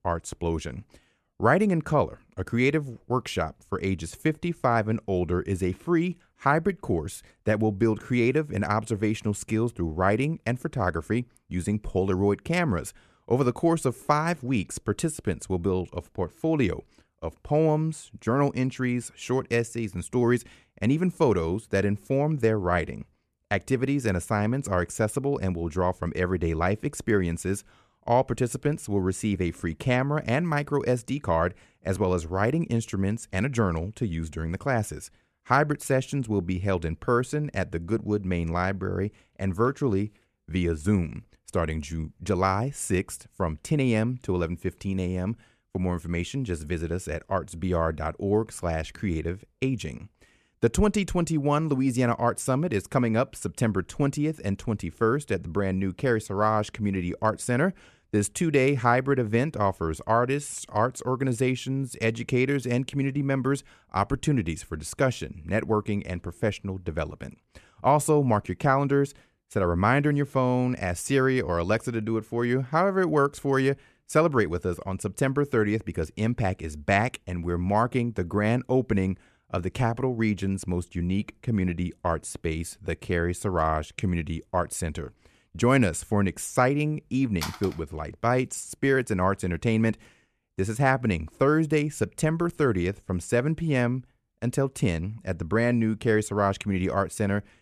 artsplosion. Writing in Color, a creative workshop for ages 55 and older, is a free hybrid course that will build creative and observational skills through writing and photography using Polaroid cameras. Over the course of five weeks, participants will build a portfolio of poems, journal entries, short essays and stories, and even photos that inform their writing. Activities and assignments are accessible and will draw from everyday life experiences. All participants will receive a free camera and micro SD card, as well as writing instruments and a journal to use during the classes. Hybrid sessions will be held in person at the Goodwood Main Library and virtually via Zoom starting Ju- July 6th from 10 a.m. to 1115 a.m. For more information, just visit us at artsbr.org slash creative aging. The 2021 Louisiana Art Summit is coming up September 20th and 21st at the brand new Cary Siraj Community Art Center. This two-day hybrid event offers artists, arts organizations, educators, and community members opportunities for discussion, networking, and professional development. Also, mark your calendars, set a reminder on your phone, ask Siri or Alexa to do it for you. However, it works for you. Celebrate with us on September 30th because Impact is back, and we're marking the grand opening of the Capital Region's most unique community art space, the Kerry Suraj Community Art Center. Join us for an exciting evening filled with light bites, spirits, and arts entertainment. This is happening Thursday, September 30th from 7 p.m. until 10 at the brand new Cary Siraj Community Arts Center.